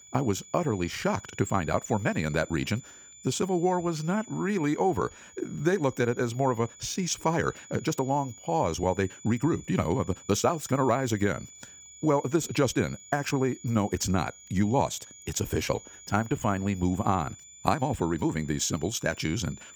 I was utterly shocked to find out, for many in that region, the Civil War was not really over. They looked at it as more of a ceasefire, just a long pause while they regrouped. You know, the, the South's going to rise again. Well, this just in. Actually, no, it's not. You lost. It's official. Time to finally move on. I'm all for removing these symbols, statues, and